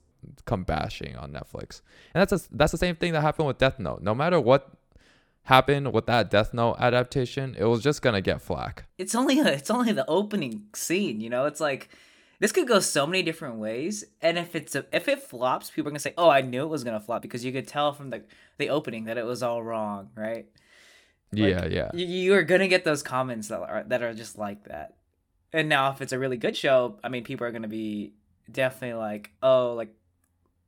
come bashing on netflix and that's a, that's the same thing that happened with death note no matter what Happen with that Death Note adaptation? It was just gonna get flack. It's only it's only the opening scene, you know. It's like this could go so many different ways, and if it's a, if it flops, people are gonna say, "Oh, I knew it was gonna flop because you could tell from the the opening that it was all wrong," right? Like, yeah, yeah. Y- you are gonna get those comments that are that are just like that. And now, if it's a really good show, I mean, people are gonna be definitely like, "Oh, like."